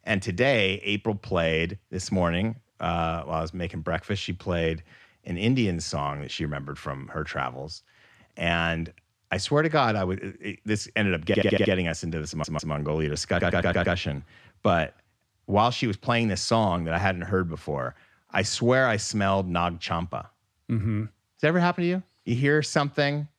And today, April played this morning uh, while I was making breakfast. She played. An Indian song that she remembered from her travels. And I swear to God, I would, it, it, this ended up getting us into this Mongolia discussion. But while she was playing this song that I hadn't heard before, I swear I smelled Nag Champa. Does mm-hmm. that ever happen to you? You hear something,